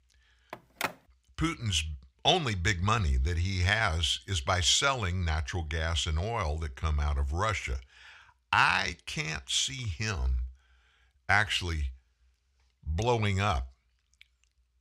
Putin's only big money that he has is by selling natural gas and oil that come out of Russia. I can't see him actually blowing up